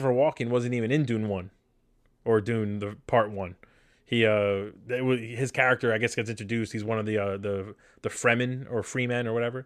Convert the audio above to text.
Walken wasn't even in Dune One, or Dune the Part One. He, uh, was, his character, I guess, gets introduced. He's one of the, uh, the, the Fremen or Freemen or whatever.